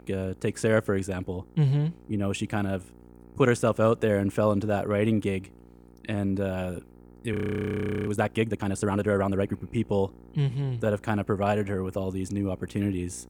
uh, take sarah for example mm-hmm. you know she kind of put herself out there and fell into that writing gig and uh, it was that gig that kind of surrounded her around the right group of people mm-hmm. that have kind of provided her with all these new opportunities